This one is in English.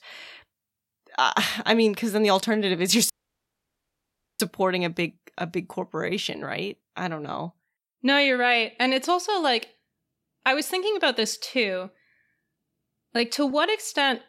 uh, I mean cuz then the alternative is you're supporting a big a big corporation, right? I don't know. No, you're right. And it's also like I was thinking about this too. Like to what extent